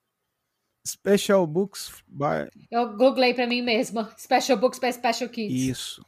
Special books by Eu googlei para mim mesma, Special books para Special Kids. Isso. Hum.